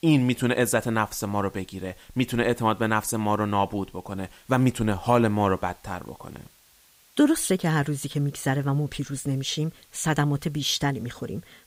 این میتونه عزت نفس ما رو بگیره میتونه اعتماد به نفس ما رو نابود بکنه و میتونه حال ما رو بدتر بکنه درسته که هر روزی که میگذره و ما پیروز نمیشیم صدمات بیشتری میخوریم